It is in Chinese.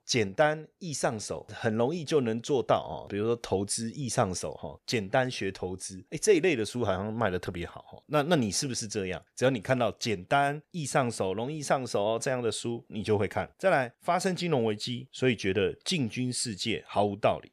简单易上手，很容易就能做到哦，比如说投资易上手哈、哦，简单学投资，哎，这一类的书好像卖的特别好哈。那那你是不是这样？只要你看到简单易上手，容易上手、哦、这样的书，你就会看。再来，发生金融危机，所以觉得进军世界毫无。道理